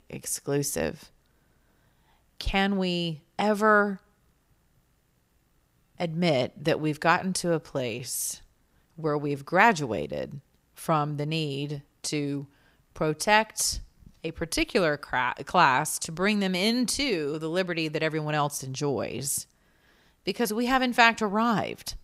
exclusive? Can we ever admit that we've gotten to a place? Where we have graduated from the need to protect a particular cra- class to bring them into the liberty that everyone else enjoys, because we have in fact arrived.